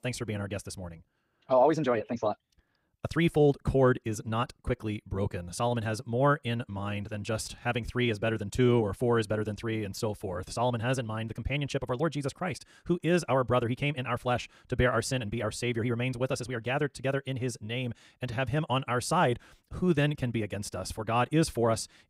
for being our guest this morning. I always enjoy it. Thanks a lot. A threefold cord is not Quickly broken. Solomon has more in mind than just having three is better than two or four is better than three and so forth. Solomon has in mind the companionship of our Lord Jesus Christ, who is our brother. He came in our flesh to bear our sin and be our Savior. He remains with us as we are gathered together in His name and to have Him on our side. Who then can be against us? For God is for us